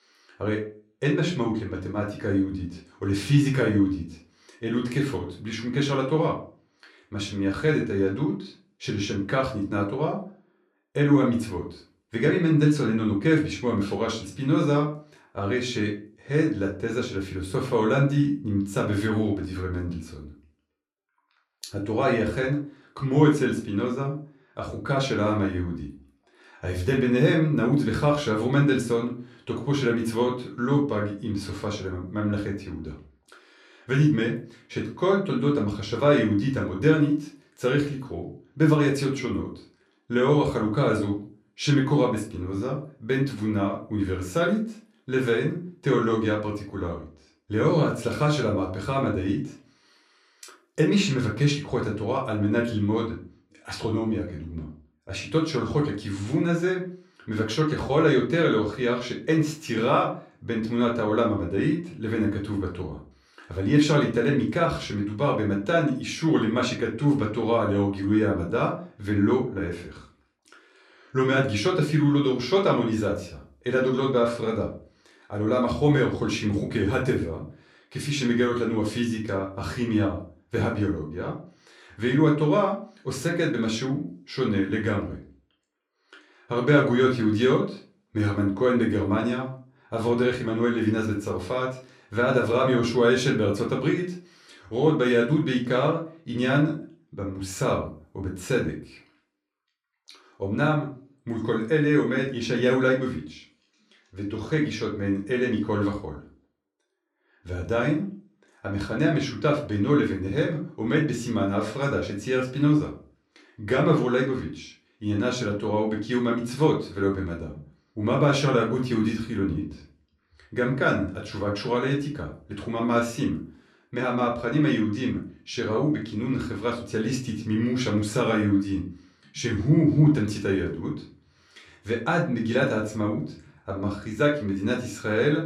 הרי אין משמעות למתמטיקה יהודית או לפיזיקה יהודית, אלו תקפות בלי שום קשר לתורה. מה שמייחד את היהדות, שלשם כך ניתנה התורה, אלו המצוות. וגם אם מנדלסון אינו נוקב בשמו המפורש של ספינוזה, הרי שהד לתזה של הפילוסוף ההולנדי נמצא בבירור בדברי מנדלסון. התורה היא אכן, כמו אצל ספינוזה, החוקה של העם היהודי. ההבדל ביניהם נעוץ בכך שעבור מנדלסון, תוקפו של המצוות לא פג עם סופה של ממלכת יהודה. ונדמה שאת כל תולדות המחשבה היהודית המודרנית צריך לקרוא בווריאציות שונות, לאור החלוקה הזו, שמקורה בספינוזה, בין תבונה אוניברסלית לבין תיאולוגיה פרטיקולרית. לאור ההצלחה של המהפכה המדעית, אין מי שמבקש לקרוא את התורה על מנת ללמוד אסטרונומיה כדוגמה. השיטות שהולכות לכיוון הזה מבקשות לכל היותר להוכיח שאין סתירה בין תמונת העולם המדעית לבין הכתוב בתורה. אבל אי אפשר להתעלם מכך שמדובר במתן אישור למה שכתוב בתורה לאור גילויי המדע, ולא להפך. לא מעט גישות אפילו לא דורשות הרמוניזציה, אלא דוגלות בהפרדה. על עולם החומר חולשים חוקי הטבע, כפי שמגלות לנו הפיזיקה, הכימיה והביולוגיה, ואילו התורה עוסקת במשהו שונה לגמרי. הרבה הגויות יהודיות, מהרמן כהן בגרמניה, עבור דרך עמנואל לוינאס בצרפת, ועד אברהם יהושע אשל בארצות הברית, רואות ביהדות בעיקר עניין במוסר ובצדק. מול כל אלה עומד ישעיהו ליבוביץ', ודוחה גישות מעין אלה מכל וכול. ועדיין, המכנה המשותף בינו לביניהם עומד בסימן ההפרדה שצייר ספינוזה. גם עבור ליבוביץ', עניינה של התורה הוא בקיום המצוות ולא במדע. ומה באשר להגות יהודית חילונית? גם כאן התשובה קשורה לאתיקה, לתחום המעשים, מהמהפכנים היהודים שראו בכינון חברה סוציאליסטית מימוש המוסר היהודי, שהוא-הוא תמצית היהדות. ועד מגילת העצמאות המכריזה כי מדינת ישראל